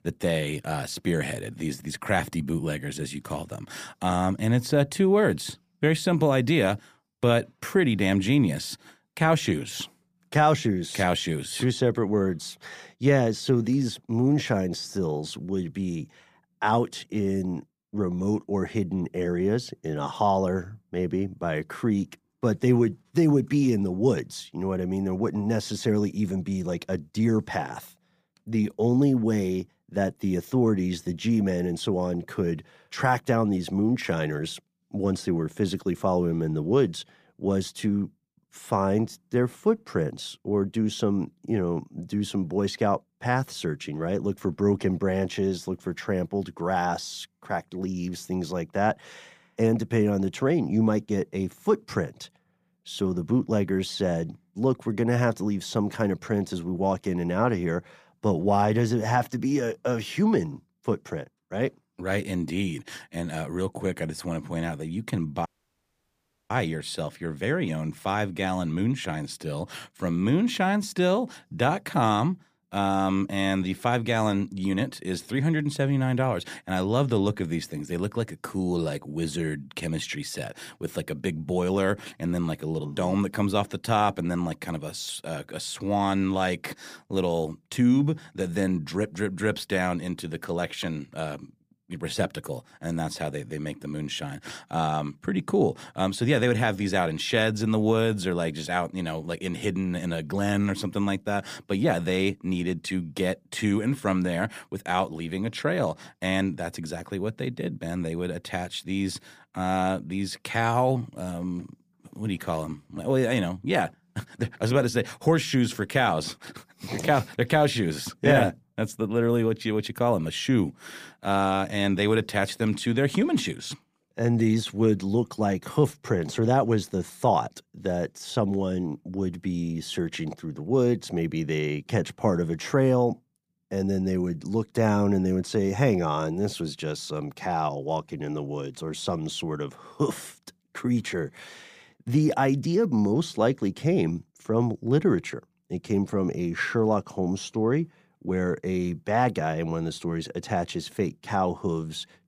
that they uh, spearheaded these, these crafty bootleggers as you call them um, and it's uh, two words very simple idea but pretty damn genius cow shoes Cowshoes. Cowshoes. Two separate words. Yeah. So these moonshine stills would be out in remote or hidden areas, in a holler, maybe by a creek, but they would, they would be in the woods. You know what I mean? There wouldn't necessarily even be like a deer path. The only way that the authorities, the G men and so on, could track down these moonshiners once they were physically following them in the woods was to. Find their footprints or do some, you know, do some Boy Scout path searching, right? Look for broken branches, look for trampled grass, cracked leaves, things like that. And depending on the terrain, you might get a footprint. So the bootleggers said, look, we're going to have to leave some kind of print as we walk in and out of here, but why does it have to be a, a human footprint, right? Right, indeed. And uh, real quick, I just want to point out that you can buy yourself your very own five gallon moonshine still from moonshinestill.com. Um, and the five gallon unit is $379. And I love the look of these things. They look like a cool, like, wizard chemistry set with, like, a big boiler and then, like, a little dome that comes off the top and then, like, kind of a, uh, a swan like little tube that then drip, drip, drips down into the collection. Uh, Receptacle, and that's how they, they make the moonshine. Um, pretty cool. um So yeah, they would have these out in sheds in the woods, or like just out, you know, like in hidden in a glen or something like that. But yeah, they needed to get to and from there without leaving a trail, and that's exactly what they did, Ben. They would attach these uh these cow. um What do you call them? Well, you know, yeah. I was about to say horseshoes for cows. they're cow, they're cow shoes. Yeah. yeah. That's the, literally what you what you call them a shoe, uh, and they would attach them to their human shoes. And these would look like hoof prints, or that was the thought that someone would be searching through the woods. Maybe they catch part of a trail, and then they would look down and they would say, "Hang on, this was just some cow walking in the woods, or some sort of hoofed creature." The idea most likely came from literature. It came from a Sherlock Holmes story. Where a bad guy in one of the stories attaches fake cow hooves